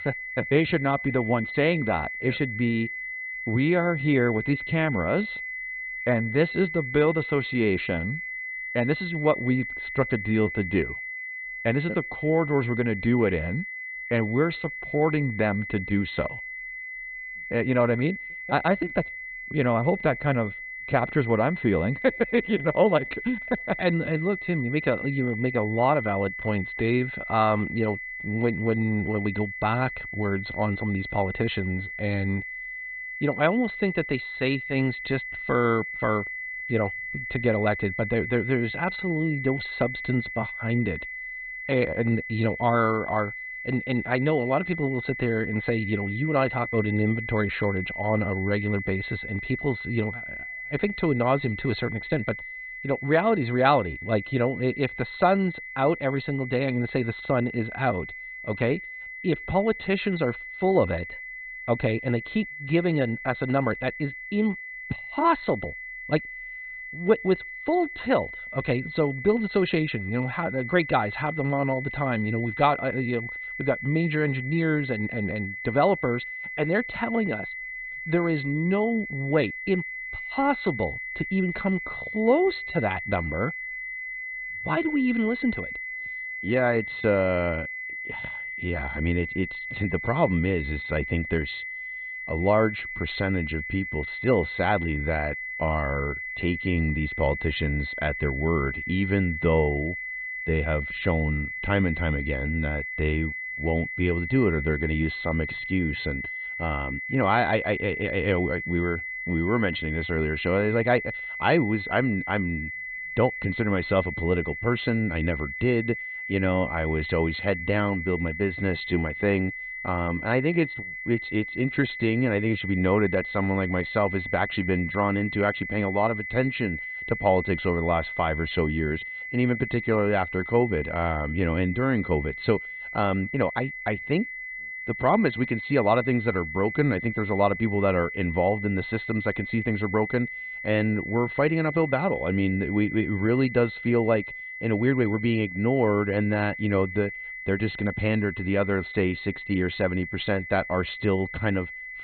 they should not be the one saying that. It should be we are here with these cameras, and this is the build association, and this is what we struck a deal to do, and this is the corridors we're going to do it in. And we're supporting them to do so. Uh, you know what I mean? I, I think that's, you know, I hope that kind of captures what I'm feeling, you know, like. and, and look, Tim, you make a, you make a lot of valid points, Dave. Um, you know, when, when, when we go backwards on some of these politicians and, you know, I almost think that they say things just for, for, you know, to get elected, but there, there, there's absolutely no substance behind it. And, and you know, our, our and And I know a lot of people will sit there and say, "You know, you and I talk about an inventory shortage on a regular basis, and people's you know I think to a nauseum to a certain extent, but you know reality's reality, like you know if the sun's out every single day, I'm gonna say the sun is out, okay, if politicians are full of it, okay, and they keep giving a, us a number that is impossible like with full tilt, okay. So build association. You know, have the great guys. Have them on all the time. You know, we've got you know, we've got major engineers and, and, and developers, and they're telling us there is no way, impossible to even come close to that number. Why do we even listen to it? Yeah, it's uh, yeah. I mean, it's it's the problem is is I think there's a large percentage of people still, sadly, that. Are taking these politicians at their word, even though they have shown time and time again that they won't be able to do it, or they're going to use some excuse. And um, you know, I I, I, I, I, we were we were mentioning this earlier. So, I was like, I, I was, I'm, I'm don't consider myself a political person. I never did. You know, I was always head down, build my business, do my thing. Um, and I think it's it's it's interesting, and I think it should be noted that someone like myself has actually been drawn into actually paying a lot of attention to politics over the last five or so years, and even particularly after COVID, um, you know, and during COVID. So, um, you know, I, I think the problem is we can see a lot of things that are broken. I think there's a lot of people that are involved in the systems that can see things are broken, and we're fighting an uphill battle. I mean, we it really does feel like in a weird way we're being ignored, and that you know the. They're just going to pander to the other, say, sixty or seventy percent that are still kind of